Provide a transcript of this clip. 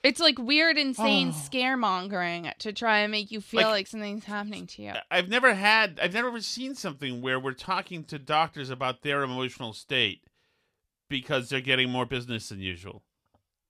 it's like weird insane oh. scaremongering to try and make you feel like, like something's happening to you i've never had i've never seen something where we're talking to doctors about their emotional state because they're getting more business than usual.